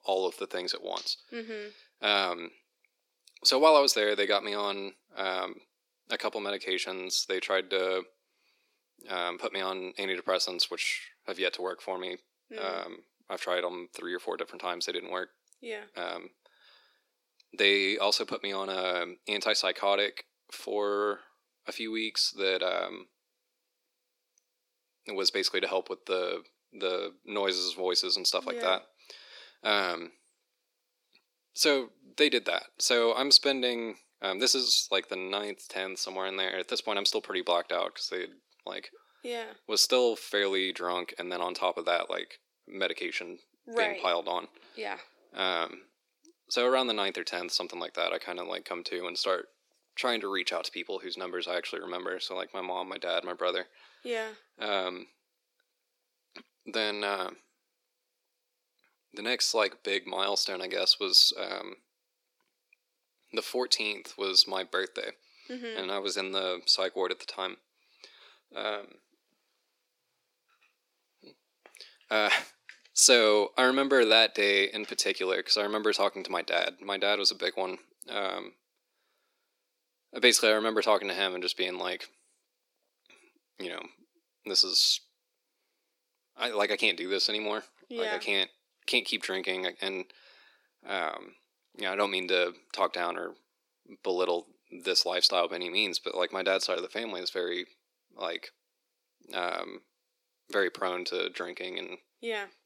all of the things at once. Mm-hmm. Um so while I was there, they got me on um, a couple medications. They tried to um, put me on antidepressants, which have yet to work for me. Mm. Um, I've tried them three or four different times; they didn't work. Yeah. Um, they also put me on a antipsychotic for a few weeks. That it um, was basically to help with the the noises, voices, and stuff like yeah. that. Um. So they did that. So I'm spending, um, this is like the ninth, tenth, somewhere in there. At this point, I'm still pretty blacked out because they like, yeah, was still fairly drunk. And then on top of that, like medication being right. piled on. Yeah. Um, so around the ninth or tenth, something like that, I kind of like come to and start trying to reach out to people whose numbers I actually remember. So, like, my mom, my dad, my brother. Yeah. Um, then, uh, the next, like, big milestone, I guess, was um, the 14th was my birthday. Mm-hmm. And I was in the psych ward at the time. Um, uh, so, I remember that day in particular because I remember talking to my dad. My dad was a big one. Um. Basically, I remember talking to him and just being like, you know, this is, I like, I can't do this anymore. Yeah. Like, I can't can't keep drinking and um you know i don't mean to talk down or belittle this lifestyle by any means but like my dad's side of the family is very like um very prone to drinking and